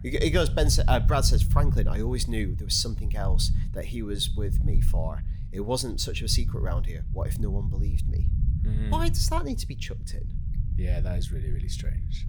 he, he goes. Ben, uh, Brad says, "Franklin, I always knew there was something else that he was with me for. It wasn't such a secret round here. What if no one believed me? Mm. Why does that need to be chucked in?" Yeah, that is really, really strange.